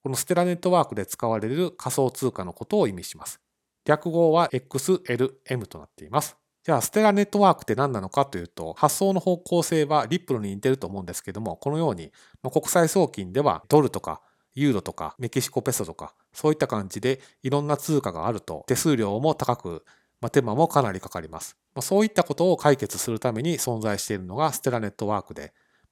のステラネットワークで使われる仮想通貨のことを意味します。略語は XLM となっています。じゃあステラネットワークって何なのかというと発想の方向性はリップルに似てると思うんですけどもこのように国際送金ではドルとかユーロとかメキシコペソとかそういった感じでいろんな通貨があると手数料も高く、まあ、手間もかなりかかります、まあ、そういったことを解決するために存在しているのがステラネットワークで